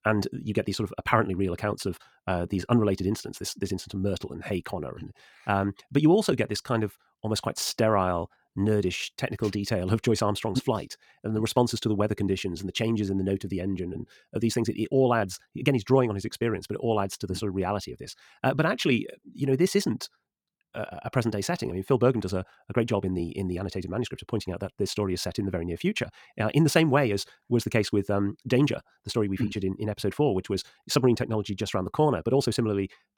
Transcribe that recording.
and you get these sort of apparently real accounts of uh, these unrelated incidents. This this incident of Myrtle and Hay Connor, and mm-hmm. um, but you also get this kind of Almost quite sterile, nerdish technical detail of Joyce Armstrong's flight and the responses to the weather conditions and the changes in the note of the engine and of these things. It, it all adds, again, he's drawing on his experience, but it all adds to the sort of reality of this. Uh, but actually, you know, this isn't a, a present day setting. I mean, Phil Bergum does a a great job in the in the annotated manuscript of pointing out that this story is set in the very near future, uh, in the same way as was the case with um, Danger, the story we featured mm-hmm. in in episode four, which was submarine technology just round the corner. But also similarly,